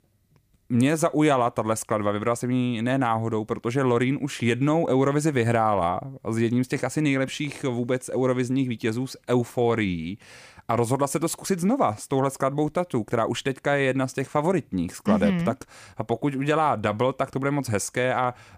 Mě zaujala tahle skladba, vybrala jsem ji ne náhodou, protože Lorin už jednou Eurovizi vyhrála s jedním z těch asi nejlepších vůbec Eurovizních vítězů s euforií a rozhodla se to zkusit znova s touhle skladbou tatu, která už teďka je jedna z těch favoritních skladeb, mm-hmm. tak a pokud udělá Double, tak to bude moc hezké a